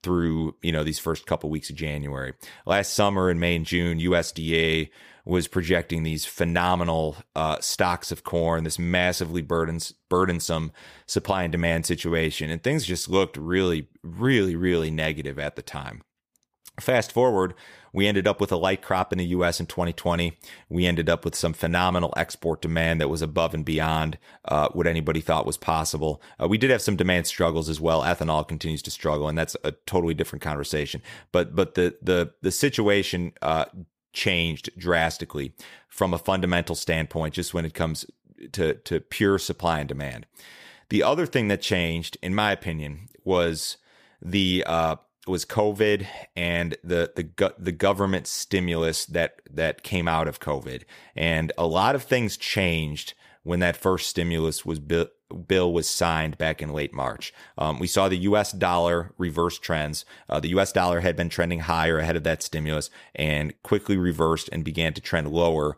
through you know these first couple weeks of January. Last summer in May and June, USDA was projecting these phenomenal uh, stocks of corn, this massively burdens burdensome supply and demand situation, and things just looked really, really, really negative at the time. Fast forward, we ended up with a light crop in the U.S. in 2020. We ended up with some phenomenal export demand that was above and beyond uh, what anybody thought was possible. Uh, we did have some demand struggles as well. Ethanol continues to struggle, and that's a totally different conversation. But but the the the situation uh, changed drastically from a fundamental standpoint. Just when it comes to to pure supply and demand, the other thing that changed, in my opinion, was the. Uh, was COVID and the, the, the government stimulus that, that came out of COVID. And a lot of things changed when that first stimulus was built. Bill was signed back in late March. Um, we saw the US dollar reverse trends. Uh, the US dollar had been trending higher ahead of that stimulus and quickly reversed and began to trend lower